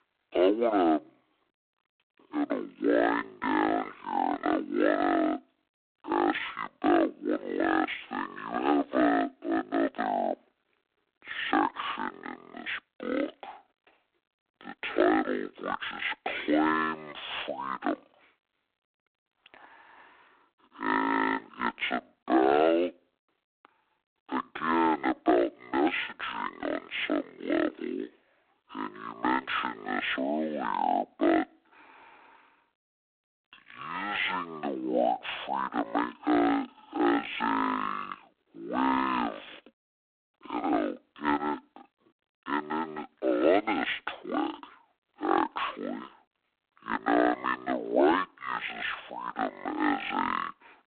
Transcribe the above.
i want to kind of wind down here and i want to ask you about one last thing. you have a, another section in this book, the title of which is claim freedom. and it's about, again, about messaging on some level. and you mentioned this earlier, but using the word freedom uh, as a way of, you know, in a, in an honest way, actually. You know, I mean, the right uses freedom as a